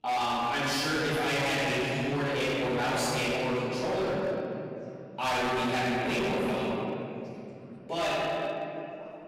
um, i'm sure if i had a keyboard and or mouse and or controller i would be having way more fun but